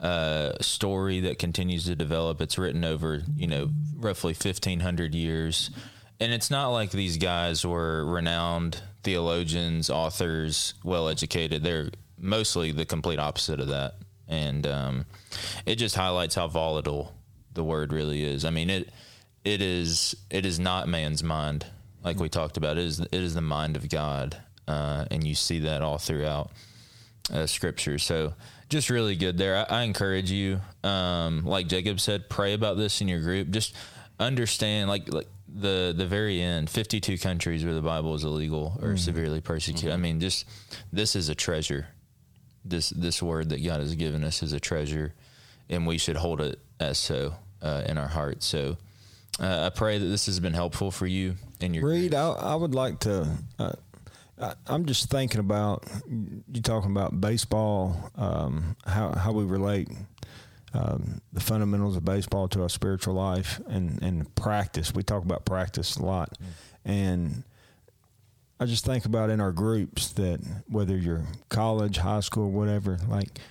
story that continues to develop it's written over you know roughly 1500 years and it's not like these guys were renowned theologians authors well educated they're mostly the complete opposite of that and um, it just highlights how volatile the word really is i mean it, it, is, it is not man's mind like we talked about it is, it is the mind of god uh, and you see that all throughout uh, scripture so just really good there I, I encourage you um, like Jacob said pray about this in your group just understand like like the the very end 52 countries where the bible is illegal or mm-hmm. severely persecuted mm-hmm. I mean just this is a treasure this this word that God has given us is a treasure and we should hold it as so uh, in our hearts so uh, I pray that this has been helpful for you and your read I, I would like to I'm just thinking about you talking about baseball, um, how, how we relate um, the fundamentals of baseball to our spiritual life and, and practice. We talk about practice a lot. And I just think about in our groups that whether you're college, high school, whatever, like